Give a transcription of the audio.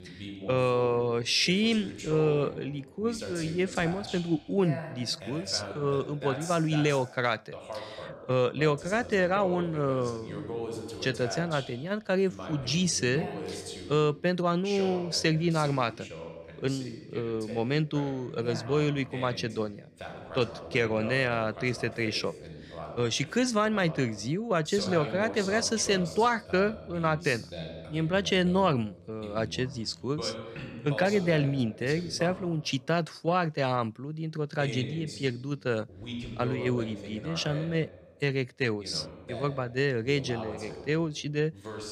Uh, și uh, Licurg e faimos pentru un discurs uh, împotriva lui Leocrate. Uh, Leocrate era un uh, cetățean atenian care fugise uh, pentru a nu servi în armată în uh, momentul războiului cu Macedonia, tot Cheronea 338. Uh, și câțiva ani mai târziu, acest Leocrate vrea să se întoarcă în Atena mi place enorm uh, acest discurs, în care de al minteri se află un citat foarte amplu dintr-o tragedie pierdută a lui Euripide, și anume Erecteus. E vorba de regele Erecteus și de